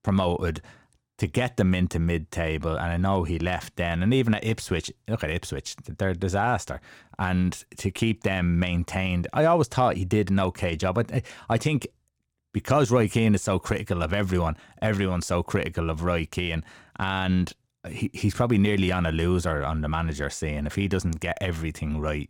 promoted to get them into mid-table and i know he left then and even at ipswich look at ipswich they're a disaster and to keep them maintained i always thought he did an okay job but I, I think because roy keane is so critical of everyone everyone's so critical of roy keane and he, he's probably nearly on a loser on the manager saying if he doesn't get everything right